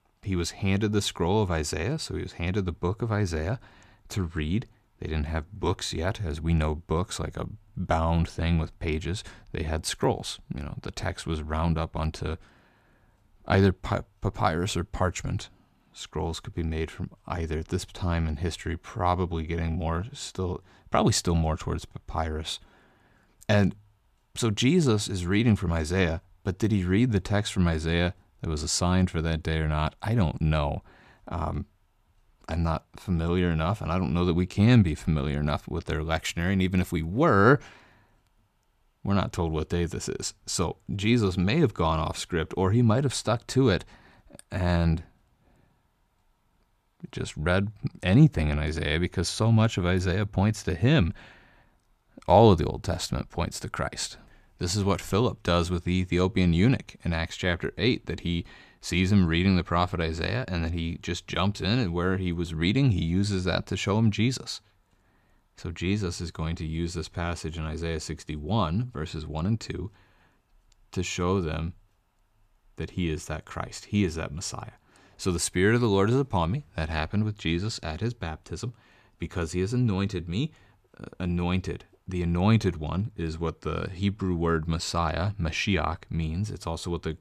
he was handed the scroll of Isaiah so he was handed the book of Isaiah to read they didn't have books yet as we know books like a Bound thing with pages, they had scrolls. You know, the text was round up onto either papyrus or parchment. Scrolls could be made from either at this time in history, probably getting more still, probably still more towards papyrus. And so, Jesus is reading from Isaiah, but did he read the text from Isaiah that was assigned for that day or not? I don't know. Um. I'm not familiar enough, and I don't know that we can be familiar enough with their lectionary. And even if we were, we're not told what day this is. So Jesus may have gone off script, or he might have stuck to it and just read anything in Isaiah because so much of Isaiah points to him. All of the Old Testament points to Christ. This is what Philip does with the Ethiopian eunuch in Acts chapter 8 that he sees him reading the prophet isaiah and then he just jumped in and where he was reading he uses that to show him jesus so jesus is going to use this passage in isaiah 61 verses 1 and 2 to show them that he is that christ he is that messiah so the spirit of the lord is upon me that happened with jesus at his baptism because he has anointed me uh, anointed the anointed one is what the Hebrew word Messiah, Mashiach, means. It's also what the